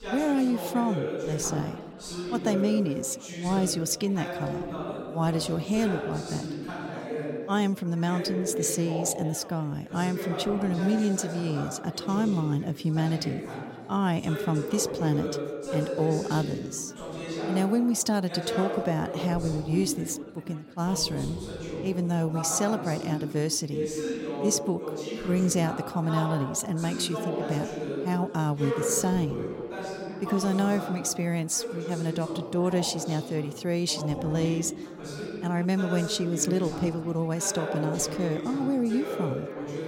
Where are you from? They say. What they mean is, Why is your skin that colour? Why does your hair look like that? I am from the mountains, the seas, and the sky. I am from children of millions of years, a timeline of humanity. I am from this planet. And all others. And now, when we started to talk about how we would use this book in the classroom, even though we celebrate our diversity, this book brings out the commonalities and makes you think about how are we the same? Because I know from experience we have an adopted daughter, she's now 33, she's Nepalese. And I remember when she was little, people would always stop and ask her, Oh, where are you from?